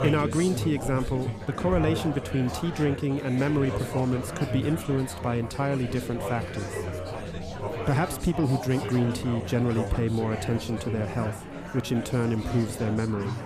In our green tea example, the correlation between tea drinking and memory performance could be influenced by entirely different factors. Perhaps people who drink green tea generally pay more attention to their health, which in turn improves their memory.